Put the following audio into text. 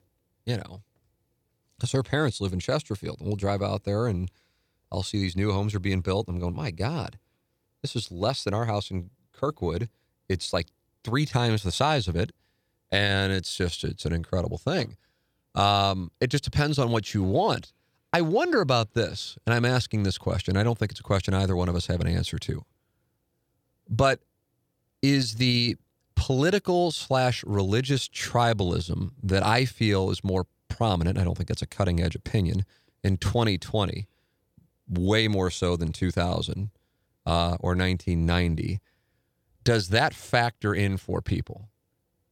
you know. Cuz her parents live in Chesterfield and we'll drive out there and I'll see these new homes are being built. I'm going, my God, this is less than our house in Kirkwood. It's like three times the size of it. And it's just, it's an incredible thing. Um, it just depends on what you want. I wonder about this. And I'm asking this question. I don't think it's a question either one of us have an answer to. But is the political slash religious tribalism that I feel is more prominent? I don't think that's a cutting edge opinion in 2020 way more so than 2000 uh or 1990 does that factor in for people